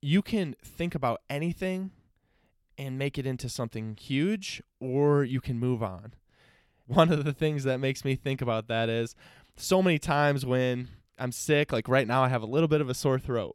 you can think about anything and make it into something huge, or you can move on. One of the things that makes me think about that is so many times when I'm sick, like right now, I have a little bit of a sore